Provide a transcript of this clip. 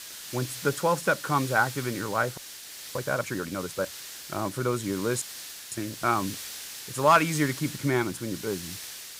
When the twelve step comes active in your life like that, I'm sure you already know this, but um, for those of you listening, um, it's a lot easier to keep the commandments when you're busy,